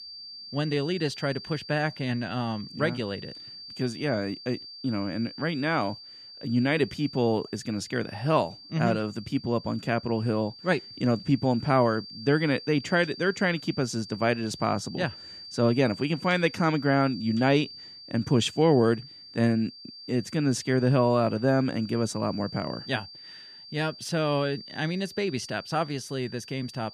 when the elitists try to push back and um, yeah. regulate it. Because, yeah, I, you know, and right now, United people is going to scare the hell mm-hmm. out of the people up on Capitol Hill. Right. You know, the people in power, they're going to, they try to they're trying to keep us as divided as possible. Yeah. So, again, if we can find the common ground, unite and push forward, then it's going to scare the hell out of them and give us a lot more power. Yeah. Yep. So, I mean, it's baby steps. Obviously, this GameStop